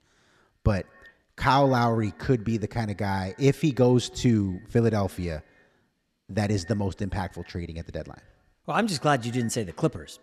But Kyle Lowry could be the kind of guy if he goes to Philadelphia. That is the most impactful trading at the deadline. Well, I'm just glad you didn't say the Clippers